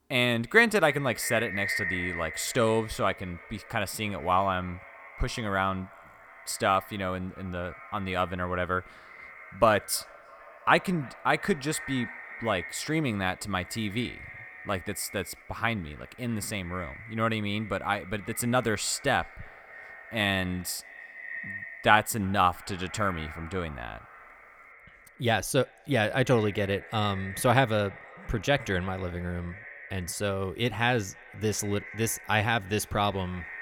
and granted i can like set it next to the like stove so i can be kind of seeing it while i'm pushing around stuff you know in, in the on the oven or whatever but i can i could just be like streaming that to my tv like that's that's behind me like in the same room you know what i mean but i but it's another step and that's enough to deter me from doing that yeah, so yeah, I totally get it. Um so I have a projector in my living room and so it has this li- this I have this problem